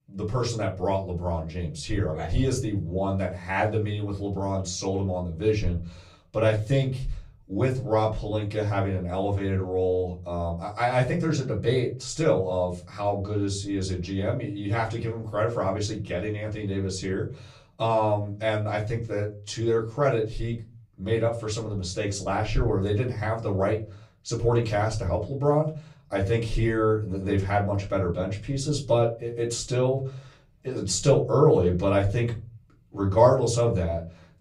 the person that brought LeBron James here. I right. mean, he is the one that had the meeting with LeBron, sold him on the vision. But I think. With Rob Palinka having an elevated role, um, I, I think there's a debate still of how good is he as a GM. You, you have to give him credit for obviously getting Anthony Davis here, um, and I think that to their credit, he made up for some of the mistakes last year where they didn't have the right supporting cast to help LeBron. I think here they've had much better bench pieces, but it, it's still it's still early. But I think regardless of that.